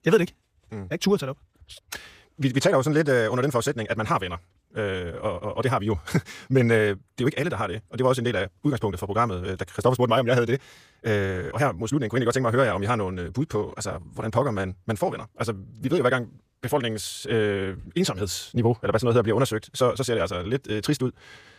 Jeg ved det ikke. Mm. Jeg har ikke turet tage det op. Vi, vi taler jo sådan lidt øh, under den forudsætning, at man har venner. Øh, og, og, og det har vi jo. Men øh, det er jo ikke alle, der har det. Og det var også en del af udgangspunktet for programmet, øh, da Christoffer spurgte mig, om jeg havde det. Øh, og her mod slutningen kunne jeg egentlig godt tænke mig at høre jer, om I har nogle bud på altså, hvordan pokker man, man får venner. altså vi ved jo hver gang befolkningens øh, ensomhedsniveau eller hvad sådan noget hedder, bliver undersøgt, så, så ser det altså lidt øh, trist ud